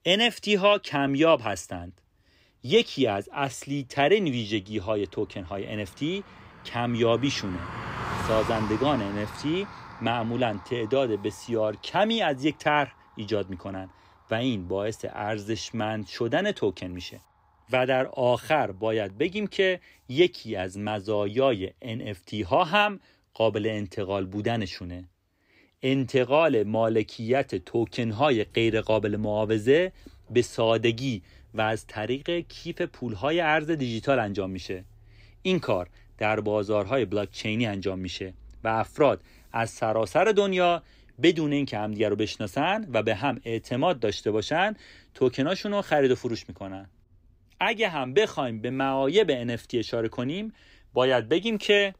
NFT ها کمیاب هستند یکی از اصلی ترین ویژگی های توکن های NFT کمیابی شونه. سازندگان NFT معمولا تعداد بسیار کمی از یک طرح ایجاد می کنن و این باعث ارزشمند شدن توکن میشه. و در آخر باید بگیم که یکی از مزایای NFT ها هم قابل انتقال بودنشونه انتقال مالکیت توکن های غیر قابل معاوضه به سادگی و از طریق کیف پولهای ارز دیجیتال انجام میشه این کار در بازارهای بلاکچینی انجام میشه و افراد از سراسر دنیا بدون اینکه که همدیگه رو بشناسن و به هم اعتماد داشته باشن توکناشون رو خرید و فروش میکنن اگه هم بخوایم به معایب NFT اشاره کنیم باید بگیم